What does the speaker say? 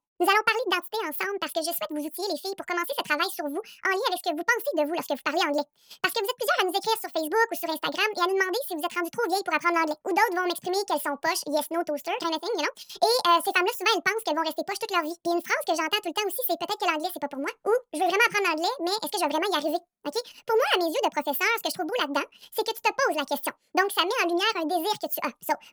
Nous allons parler d'identité ensemble parce que je souhaite vous outiller, les filles, pour commencer ce travail sur vous en lien avec ce que vous pensez de vous lorsque vous parlez anglais. Parce que vous êtes plusieurs à nous écrire sur Facebook ou sur Instagram et à nous demander si vous êtes rendu trop vieille pour apprendre l'anglais. Ou d'autres vont m'exprimer qu'elles sont « poches, yes, no toaster » kind of thing, you know. Et euh, ces femmes-là, souvent, elles pensent qu'elles vont rester poches toute leur vie. Puis une phrase que j'entends tout le temps aussi, c'est peut-être que l'anglais, c'est pas pour moi. Ou « je veux vraiment apprendre l'anglais, mais est-ce que je vais vraiment y arriver? » okay? Pour moi, à mes yeux de professeur, ce que je trouve beau là-dedans, c'est que tu te poses la question. Donc, ça met en lumière un désir que tu as. So,